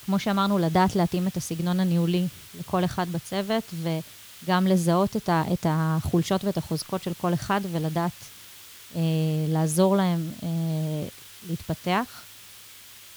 כמו שאמרנו, לדעת להתאים את הסגנון הניהולי לכל אחד בצוות, וגם לזהות את, ה, את החולשות ואת החוזקות של כל אחד, ולדעת אה, לעזור להם אה, להתפתח. אה,